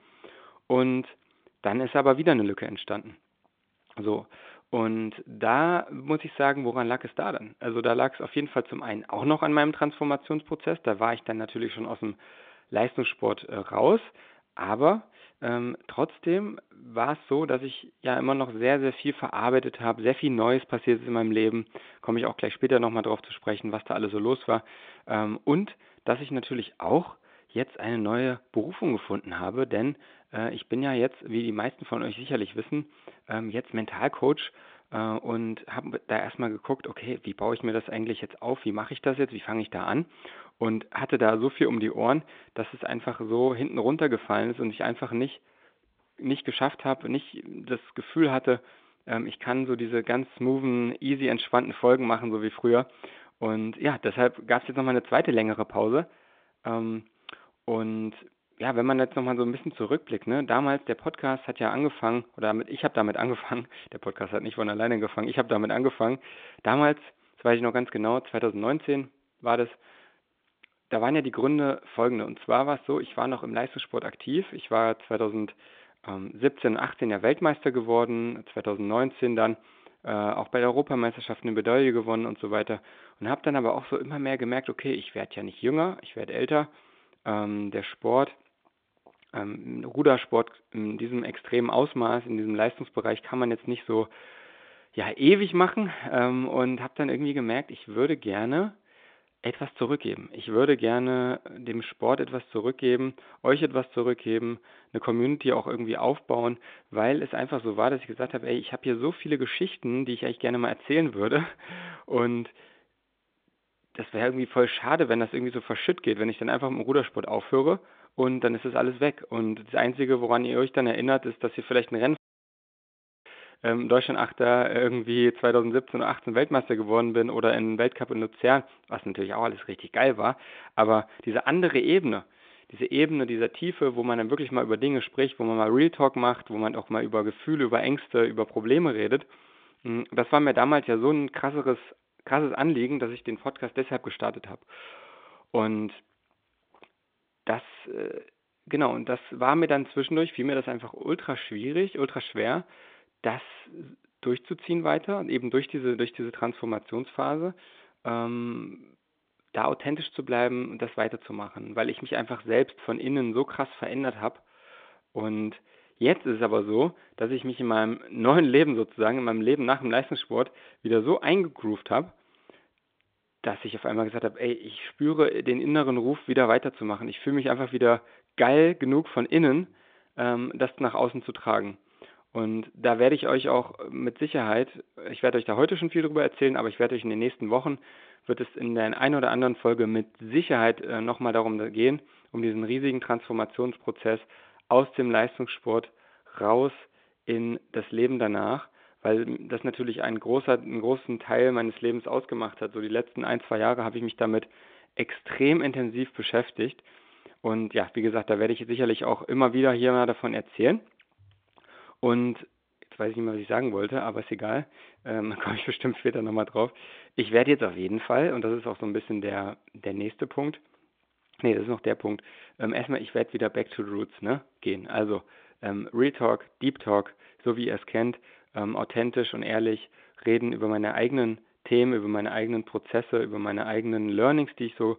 Und dann ist aber wieder eine Lücke entstanden. So, und da muss ich sagen, woran lag es da dann? Also, da lag es auf jeden Fall zum einen auch noch an meinem Transformationsprozess. Da war ich dann natürlich schon aus dem. Leistungssport raus, aber ähm, trotzdem war es so, dass ich ja immer noch sehr, sehr viel verarbeitet habe, sehr viel Neues passiert ist in meinem Leben. Komme ich auch gleich später nochmal drauf zu sprechen, was da alles so los war. Ähm, und dass ich natürlich auch jetzt eine neue Berufung gefunden habe, denn äh, ich bin ja jetzt, wie die meisten von euch sicherlich wissen, ähm, jetzt Mentalcoach äh, und habe da erstmal geguckt, okay, wie baue ich mir das eigentlich jetzt auf? Wie mache ich das jetzt? Wie fange ich da an? Und hatte da so viel um die Ohren, dass es einfach so hinten runtergefallen ist und ich einfach nicht, nicht geschafft habe, nicht das Gefühl hatte, ich kann so diese ganz smoothen, easy, entspannten Folgen machen, so wie früher. Und ja, deshalb gab es jetzt nochmal eine zweite längere Pause. Und ja, wenn man jetzt nochmal so ein bisschen zurückblickt, ne? damals, der Podcast hat ja angefangen, oder ich habe damit angefangen, der Podcast hat nicht von alleine angefangen, ich habe damit angefangen. Damals, das weiß ich noch ganz genau, 2019 war das. Da waren ja die Gründe folgende. Und zwar war es so, ich war noch im Leistungssport aktiv. Ich war 2017, und 2018 der Weltmeister geworden, 2019 dann äh, auch bei der Europameisterschaft eine Medaille gewonnen und so weiter. Und habe dann aber auch so immer mehr gemerkt, okay, ich werde ja nicht jünger, ich werde älter. Ähm, der Sport, ähm, Rudersport in diesem extremen Ausmaß, in diesem Leistungsbereich kann man jetzt nicht so ja, ewig machen. Ähm, und habe dann irgendwie gemerkt, ich würde gerne etwas zurückgeben. Ich würde gerne dem Sport etwas zurückgeben, euch etwas zurückgeben, eine Community auch irgendwie aufbauen, weil es einfach so war, dass ich gesagt habe, ey, ich habe hier so viele Geschichten, die ich euch gerne mal erzählen würde und das wäre irgendwie voll schade, wenn das irgendwie so verschütt geht, wenn ich dann einfach im Rudersport aufhöre und dann ist das alles weg. Und das Einzige, woran ihr euch dann erinnert, ist, dass ihr vielleicht ein Rennen im ähm, Deutschland achter irgendwie 2017 und 18 Weltmeister geworden bin oder im Weltcup in Luzern, was natürlich auch alles richtig geil war. Aber diese andere Ebene, diese Ebene dieser Tiefe, wo man dann wirklich mal über Dinge spricht, wo man mal Real Talk macht, wo man auch mal über Gefühle, über Ängste, über Probleme redet, das war mir damals ja so ein krasseres krasses Anliegen, dass ich den Podcast deshalb gestartet habe. Und das, genau, und das war mir dann zwischendurch, fiel mir das einfach ultra schwierig, ultra schwer, das durchzuziehen weiter und eben durch diese, durch diese Transformationsphase ähm, da authentisch zu bleiben und das weiterzumachen, weil ich mich einfach selbst von innen so krass verändert habe. Und Jetzt ist es aber so, dass ich mich in meinem neuen Leben sozusagen, in meinem Leben nach dem Leistungssport, wieder so eingegroovt habe, dass ich auf einmal gesagt habe, ey, ich spüre den inneren Ruf, wieder weiterzumachen. Ich fühle mich einfach wieder geil genug von innen, ähm, das nach außen zu tragen. Und da werde ich euch auch mit Sicherheit, ich werde euch da heute schon viel darüber erzählen, aber ich werde euch in den nächsten Wochen, wird es in der einen oder anderen Folge mit Sicherheit äh, nochmal darum gehen, um diesen riesigen Transformationsprozess, aus dem Leistungssport raus in das Leben danach, weil das natürlich einen, großer, einen großen Teil meines Lebens ausgemacht hat. So die letzten ein, zwei Jahre habe ich mich damit extrem intensiv beschäftigt. Und ja, wie gesagt, da werde ich sicherlich auch immer wieder hier mal davon erzählen. Und jetzt weiß ich nicht mehr, was ich sagen wollte, aber ist egal. Da ähm, komme ich bestimmt später nochmal drauf. Ich werde jetzt auf jeden Fall, und das ist auch so ein bisschen der, der nächste Punkt, Nee, das ist noch der Punkt. Ähm, erstmal, ich werde wieder back to the roots, ne? Gehen. Also ähm, Real Talk, Deep Talk, so wie ihr es kennt, ähm, authentisch und ehrlich reden über meine eigenen Themen, über meine eigenen Prozesse, über meine eigenen Learnings, die ich so